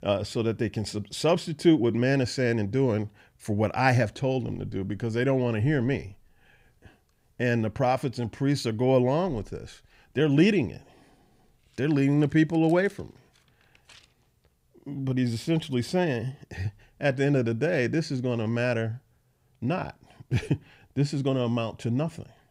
uh, so that they can substitute what man is saying and doing for what i have told them to do because they don't want to hear me and the prophets and priests are going along with this they're leading it they're leading the people away from me but he's essentially saying at the end of the day this is going to matter not this is going to amount to nothing